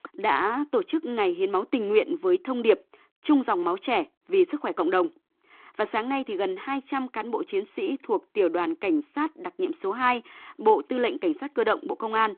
đã tổ chức ngày hiến máu tình nguyện với thông điệp chung dòng máu trẻ vì sức khỏe cộng đồng. Và sáng nay thì gần 200 cán bộ chiến sĩ thuộc tiểu đoàn cảnh sát đặc nhiệm số 2, Bộ Tư lệnh Cảnh sát cơ động Bộ Công an